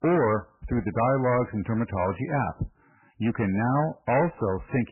or through the Dialogues in Dermatology app. You can now also sync